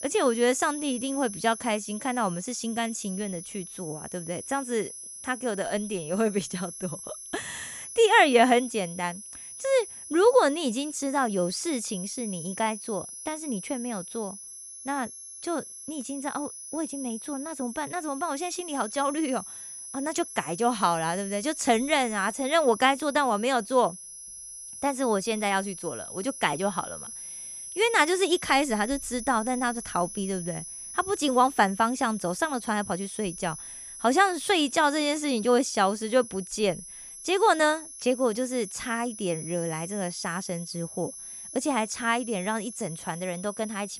而且我觉得上帝一定会比较开心，看到我们是心甘情愿的去做啊，对不对？这样子。他给我的恩典也会比较多 。第二也很简单，就是如果你已经知道有事情是你应该做，但是你却没有做，那就你已经知道哦，我已经没做，那怎么办？那怎么办？我现在心里好焦虑哦啊、哦哦，那就改就好了，对不对？就承认啊，承认我该做，但我没有做，但是我现在要去做了，我就改就好了嘛。因为那就是一开始他就知道，但他就逃避，对不对？他不仅往反方向走，上了船还跑去睡觉。好像睡一觉这件事情就会消失，就不见。结果呢？结果就是差一点惹来这个杀身之祸，而且还差一点让一整船的人都跟他一起